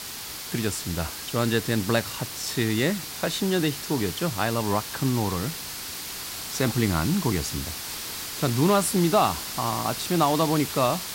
들으셨습니다. 조한제트 앤 블랙하츠의 80년대 히트곡이었죠. I Love Rock'n'Roll을 샘플링 한 곡이었습니다. 자, 눈 왔습니다. 아, 아침에 나오다 보니까,